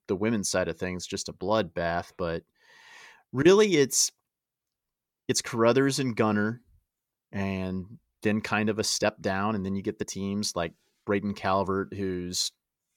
the women's side of things, just a bloodbath. But really it's it's Caruthers and Gunner, and then kind of a step down, and then you get the teams like Braden Calvert, who's